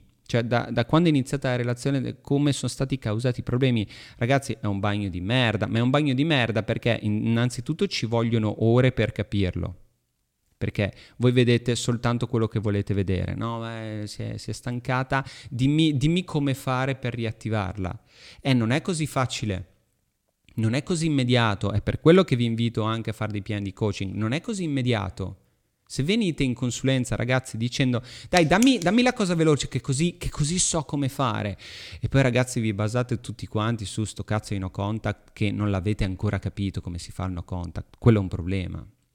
cioè da, da quando è iniziata la relazione come sono stati causati i problemi ragazzi è un bagno di merda ma è un bagno di merda perché innanzitutto ci vogliono ore per capirlo perché voi vedete soltanto quello che volete vedere no? eh, si, è, si è stancata dimmi dimmi come fare per riattivarla e eh, non è così facile. Non è così immediato. È per quello che vi invito anche a fare dei piani di coaching. Non è così immediato. Se venite in consulenza, ragazzi, dicendo dai, dammi, dammi la cosa veloce, che così, che così so come fare. E poi, ragazzi, vi basate tutti quanti su sto cazzo di no contact che non l'avete ancora capito come si fa il no contact. Quello è un problema.